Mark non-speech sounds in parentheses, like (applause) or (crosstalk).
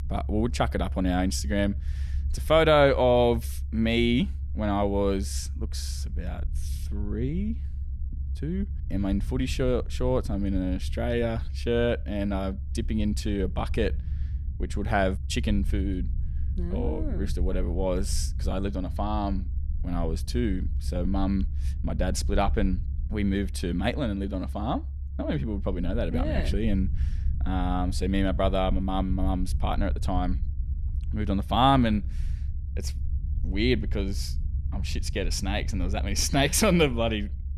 But we'll chuck it up on our Instagram. It's a photo of me when I was, looks about three, two. Am I in footy sh- shorts? I'm in an Australia shirt and I'm uh, dipping into a bucket, which would have chicken food no. or rooster, whatever it was. Because I lived on a farm when I was two. So, mum, my dad split up and we moved to Maitland and lived on a farm. Not many people would probably know that about yeah. me actually and um, so me and my brother, my mum my mum's partner at the time moved on the farm and it's weird because I'm shit scared of snakes and there was that many snakes (laughs) on the bloody